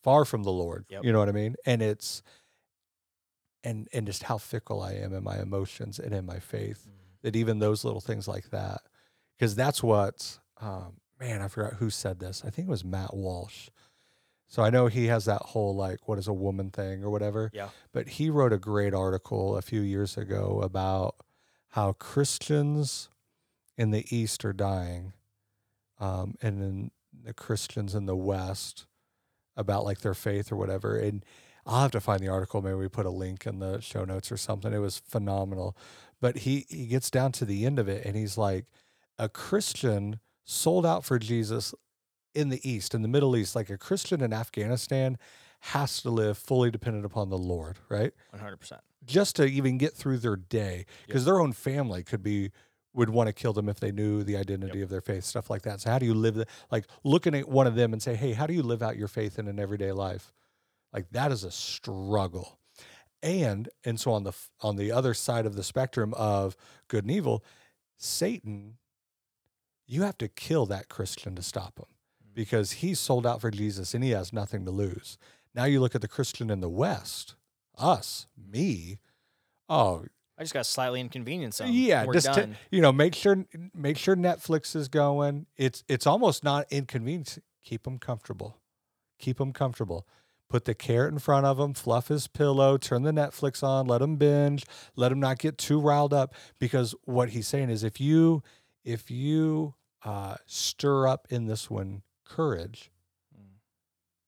far from the Lord. Yep. You know what I mean? And it's. And, and just how fickle I am in my emotions and in my faith, mm. that even those little things like that, because that's what, um, man, I forgot who said this. I think it was Matt Walsh. So I know he has that whole, like, what is a woman thing or whatever. Yeah. But he wrote a great article a few years ago about how Christians in the East are dying. Um, and then the Christians in the West about like their faith or whatever. And, I'll have to find the article maybe we put a link in the show notes or something it was phenomenal but he he gets down to the end of it and he's like a Christian sold out for Jesus in the East in the Middle East like a Christian in Afghanistan has to live fully dependent upon the Lord right 100% just to even get through their day because yep. their own family could be would want to kill them if they knew the identity yep. of their faith stuff like that so how do you live the, like looking at one of them and say hey how do you live out your faith in an everyday life like that is a struggle, and and so on the on the other side of the spectrum of good and evil, Satan, you have to kill that Christian to stop him because he's sold out for Jesus and he has nothing to lose. Now you look at the Christian in the West, us, me, oh, I just got slightly inconvenienced. So yeah, we're just done. To, you know, make sure make sure Netflix is going. It's it's almost not inconvenient. Keep them comfortable. Keep them comfortable. Put the carrot in front of him. Fluff his pillow. Turn the Netflix on. Let him binge. Let him not get too riled up. Because what he's saying is, if you, if you, uh, stir up in this one courage, mm.